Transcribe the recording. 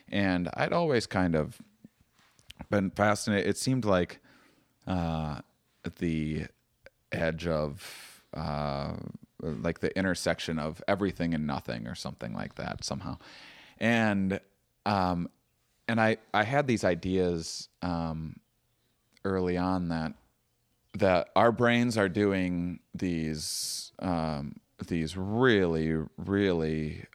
and i'd always kind of been fascinated it seemed like uh the edge of uh like the intersection of everything and nothing or something like that somehow and um, and I, I had these ideas um, early on that, that our brains are doing these, um, these really, really